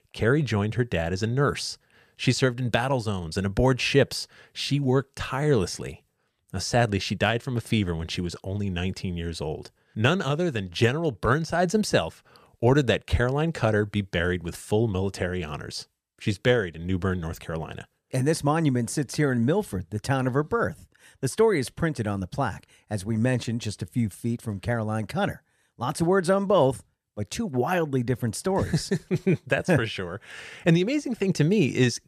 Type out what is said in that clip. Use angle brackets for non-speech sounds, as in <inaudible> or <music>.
carrie joined her dad as a nurse she served in battle zones and aboard ships she worked tirelessly. Now, sadly she died from a fever when she was only nineteen years old none other than general burnside's himself ordered that caroline cutter be buried with full military honors she's buried in new Bern, north carolina and this monument sits here in milford the town of her birth. The story is printed on the plaque, as we mentioned just a few feet from Caroline Cutter. Lots of words on both, but two wildly different stories. <laughs> <laughs> That's for sure. And the amazing thing to me is